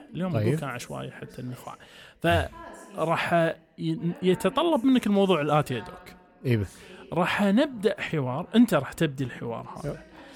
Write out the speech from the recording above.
اليوم طيب. كان عشوائي حتى النخاع فراح يتطلب منك الموضوع الاتي دوك اي راح نبدا حوار انت راح تبدي الحوار هذا